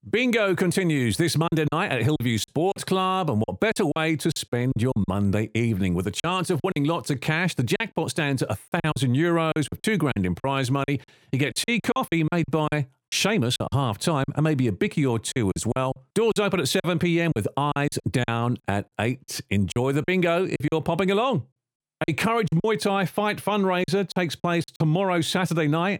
Bingo continues this Monday night at Hillview Sports Club. And what better way to spend your Monday evening with a chance of winning lots of cash? The jackpot stands at 1000 euros with two grand in prize money. You get tea coffee made by Seamus at half time, and maybe a bicky or two as well. Doors open at seven PM, with eyes down at eight. Enjoy the bingo if you are popping along. A Courage Muay Thai fight fundraiser takes place tomorrow Saturday night